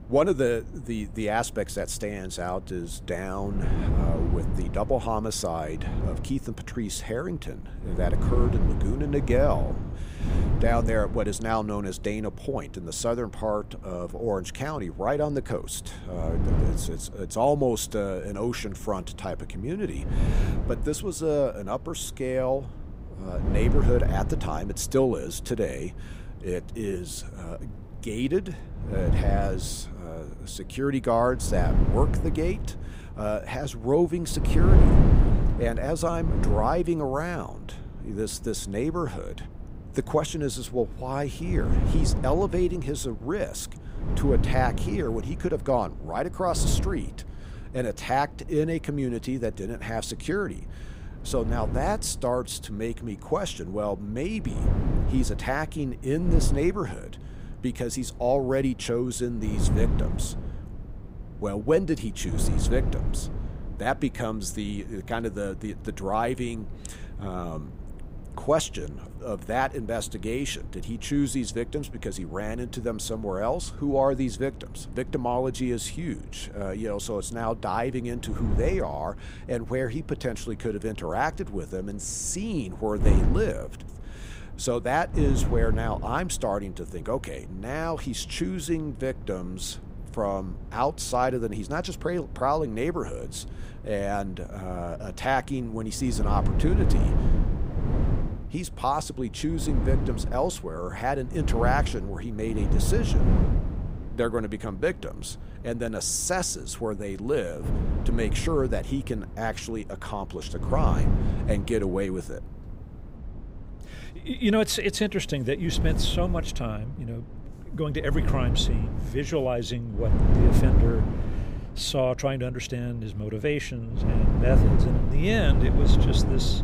one of the, the, the aspects that stands out is down uh, with the double homicide of Keith and Patrice Harrington that occurred in Laguna Niguel, down there at what is now known as Dana Point in the southern part of Orange County, right on the coast. Uh, it's it's it's almost uh, an ocean front type of community, but this was a an upper scale uh, neighborhood at the time. It still is today. It is uh, gated. It has uh, security guards that work the gate, uh, it has roving security. And as I'm driving around this, this neighborhood, the question is, is, well, why here? He's elevating his risk to attack here when he could have gone right across the street and attacked in a community that didn't have security. So now that starts to make me question, well, maybe he's attacking in this neighborhood because he's already chosen these victims well when did he choose these victims that becomes the kind of the the, the driving um Question of that investigation: Did he choose these victims because he ran into them somewhere else? Who are these victims? Victimology is huge, Uh, you know. So it's now diving into who they are and where he potentially could have interacted with them and seen where they lived. So that is where now I'm starting to think: Okay, now he's choosing victims from outside of the. He's not just prowling neighborhoods and uh, attacking when he sees an opportunity he's possibly choosing victims elsewhere or had an interaction where he made a decision they're going to become victims and then assesses where they live to make sure that he can actually accomplish the crime and get away with it you know it's it's interesting that you spent so much time you know going to every crime scene visualizing what the offender saw trying to understand his motivations and methods and in the end it was just this